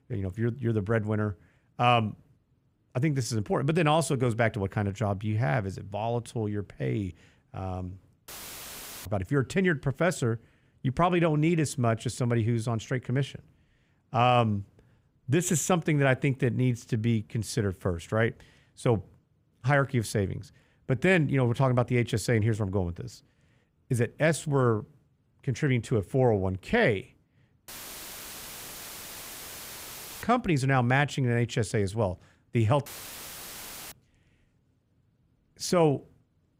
you know, if you're, you're the breadwinner. Um, I think this is important, but then also it goes back to what kind of job you have. Is it volatile? Your pay. Um, talk about if you're a tenured professor, you probably don't need as much as somebody who's on straight commission. Um, this is something that I think that needs to be considered first, right? So hierarchy of savings. But then you know we're talking about the HSA, and here's where I'm going with this is that as we're contributing to a 401k, companies are now matching an HSA as well, the health Mm-hmm. So